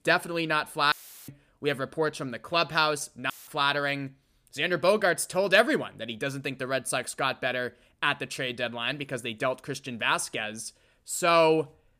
definitely not flattering we have reports from the clubhouse not flattering xander bogarts told everyone that he doesn't think the red sox got better at the trade deadline because they dealt christian vasquez so